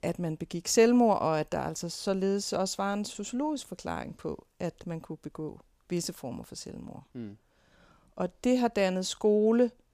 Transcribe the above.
at man begik selvmord, og at der altså således også var en sociologisk forklaring på, at man kunne begå visse former for selvmord. Mm og det har dannet skole